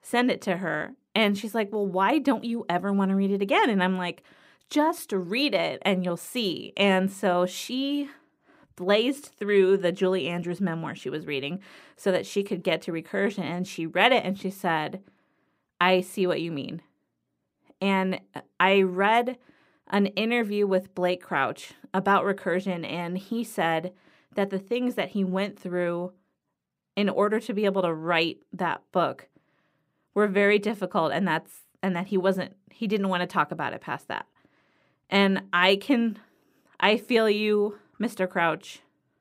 send it to her. And she's like, Well, why don't you ever want to read it again? And I'm like, Just read it and you'll see. And so she blazed through the Julie Andrews memoir she was reading so that she could get to recursion. And she read it and she said, I see what you mean. And I read an interview with Blake Crouch about recursion. And he said that the things that he went through in order to be able to write that book were very difficult and that's and that he wasn't he didn't want to talk about it past that and i can i feel you mr crouch